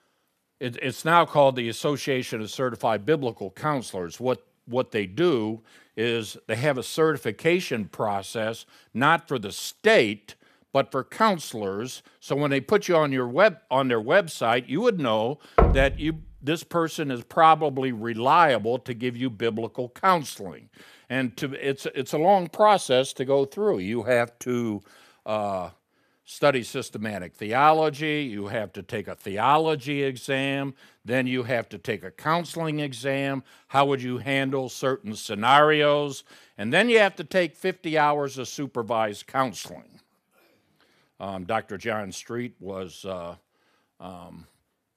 it, it's now called the association of certified biblical counselors what, what they do is they have a certification process not for the state but for counselors so when they put you on your web on their website you would know that you, this person is probably reliable to give you biblical counseling and to, it's it's a long process to go through. You have to uh, study systematic theology. You have to take a theology exam. Then you have to take a counseling exam. How would you handle certain scenarios? And then you have to take 50 hours of supervised counseling. Um, Dr. John Street was. Uh, um,